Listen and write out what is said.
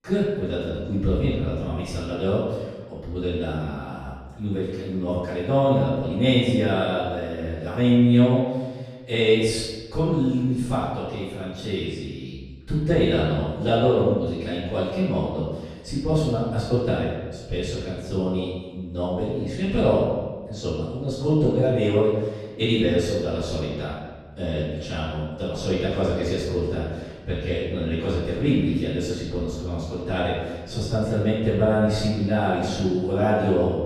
quella da cui proviene peraltro Marie Salvador, oppure la, Nouvelle, la Nuova Caledonia, la Polinesia, le, la Réunion, e con il fatto che i francesi, Tutelano la loro musica in qualche modo. Si possono ascoltare spesso canzoni non bellissime, però, insomma, un ascolto gradevole e diverso dalla solita eh, diciamo dalla solita cosa che si ascolta perché è una delle cose terribili, che adesso si possono ascoltare sostanzialmente brani similari su radio,